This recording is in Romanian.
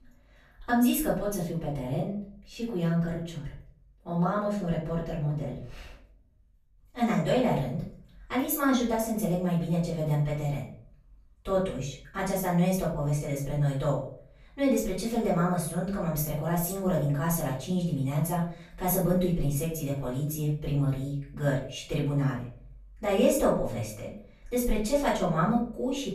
am zis că pot să fiu pe teren și cu ea în cărucior. O mamă și un reporter model. În al doilea rând, Alice m-a ajutat să înțeleg mai bine ce vedeam pe teren. Totuși, aceasta nu este o poveste despre noi două nu e despre ce fel de mamă sunt că m-am strecurat singură din casă la 5 dimineața ca să bântui prin secții de poliție, primării, gări și tribunale. Dar este o poveste despre ce face o mamă cu și